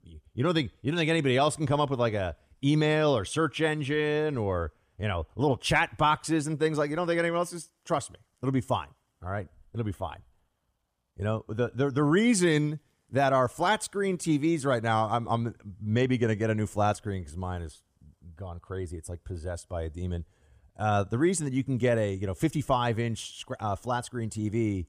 You don't think you don't think anybody else can come up with like a. Email or search engine or you know little chat boxes and things like you don't think anyone else is trust me it'll be fine all right it'll be fine you know the the, the reason that our flat screen TVs right now I'm I'm maybe gonna get a new flat screen because mine is gone crazy it's like possessed by a demon uh the reason that you can get a you know 55 inch uh, flat screen TV